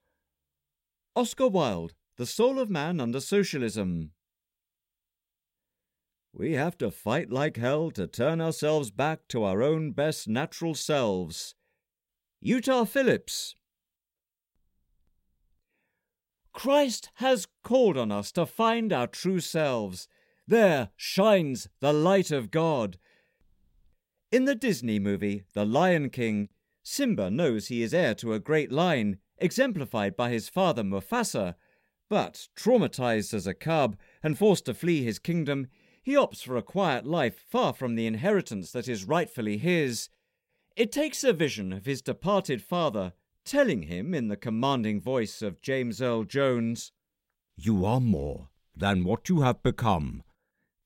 Oscar Wilde The Soul of Man under Socialism we have to fight like hell to turn ourselves back to our own best natural selves. Utah Phillips. Christ has called on us to find our true selves. There shines the light of God. In the Disney movie, The Lion King, Simba knows he is heir to a great line, exemplified by his father Mufasa, but traumatized as a cub and forced to flee his kingdom, he opts for a quiet life far from the inheritance that is rightfully his. It takes a vision of his departed father telling him, in the commanding voice of James Earl Jones, You are more than what you have become,